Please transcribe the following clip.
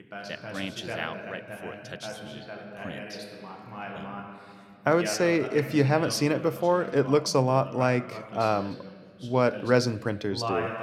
that branches out right before it touches the print. Um, I would say if you haven't seen it before, it looks a lot like um, what resin printers do.